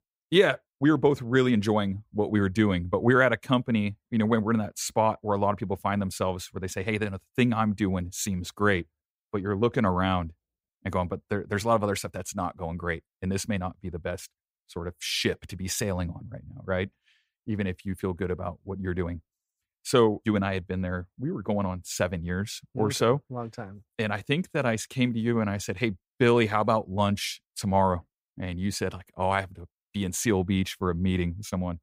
Yeah, we were both really enjoying what we were doing, but we are at a company, you know, when we're in that spot where a lot of people find themselves where they say, hey, then a the thing I'm doing seems great. But you're looking around and going, but there, there's a lot of other stuff that's not going great. And this may not be the best sort of ship to be sailing on right now, right? Even if you feel good about what you're doing. So you and I had been there. We were going on seven years or so, a long time. And I think that I came to you and I said, "Hey, Billy, how about lunch tomorrow?" And you said, "Like, oh, I have to be in Seal Beach for a meeting with someone."